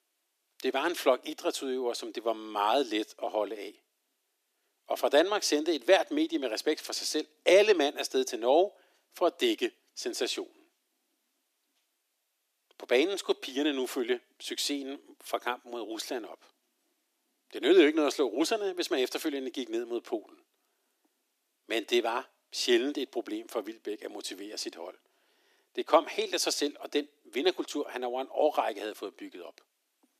Det var en flok idrætsudøver, som det var meget let at holde af. Og fra Danmark sendte et hvert medie med respekt for sig selv alle mand afsted til Norge for at dække sensationen. På banen skulle pigerne nu følge succesen fra kampen mod Rusland op. Det nødte jo ikke noget at slå russerne, hvis man efterfølgende gik ned mod Polen. Men det var sjældent et problem for Vilbæk at motivere sit hold. Det kom helt af sig selv, og den vinderkultur, han over en årrække havde fået bygget op.